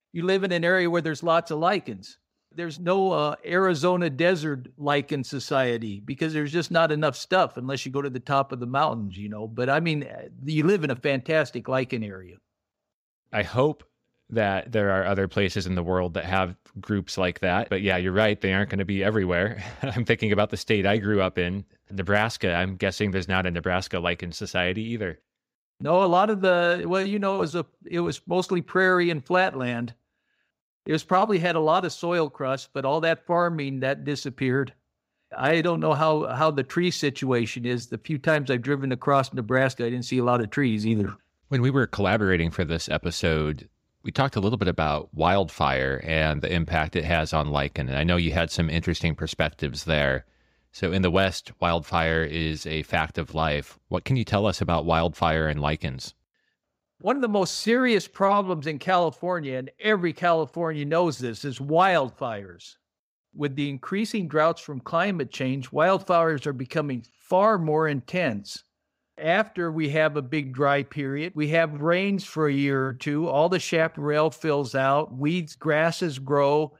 you live in an area where there's lots of lichens. There's no uh, Arizona desert lichen society because there's just not enough stuff unless you go to the top of the mountains, you know. But I mean, you live in a fantastic lichen area. I hope that there are other places in the world that have groups like that. But yeah, you're right. They aren't going to be everywhere. I'm thinking about the state I grew up in, Nebraska. I'm guessing there's not a Nebraska lichen society either. No, a lot of the, well, you know, it was, a, it was mostly prairie and flatland. It was probably had a lot of soil crust, but all that farming that disappeared. I don't know how, how the tree situation is. The few times I've driven across Nebraska, I didn't see a lot of trees either. When we were collaborating for this episode, we talked a little bit about wildfire and the impact it has on lichen. And I know you had some interesting perspectives there. So in the West, wildfire is a fact of life. What can you tell us about wildfire and lichens? one of the most serious problems in california and every california knows this is wildfires with the increasing droughts from climate change wildfires are becoming far more intense after we have a big dry period we have rains for a year or two all the chaparral fills out weeds grasses grow